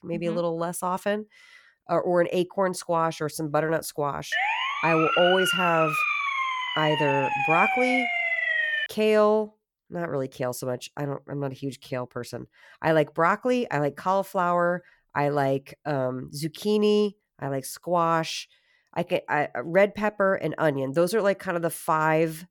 maybe mm-hmm. a little less often, or, or an acorn squash or some butternut squash. I will always have either broccoli, kale, not really kale so much. I don't I'm not a huge kale person. I like broccoli, I like cauliflower, I like um zucchini, I like squash. I can red pepper and onion. Those are like kind of the five